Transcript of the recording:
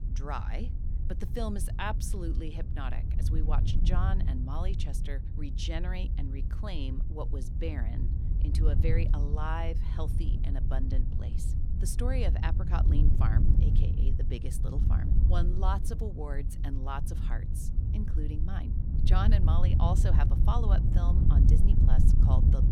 dry, but the film is absolutely hypnotic as we watch John and Molly Chester regenerate and reclaim what was barren into a very alive, healthy, and abundant place. The story of Apricot Lane Farm, aka The Biggest Little Farm, won lots of awards and lots of hearts, including mine. John and Molly also have a follow up film on Disney Plus called The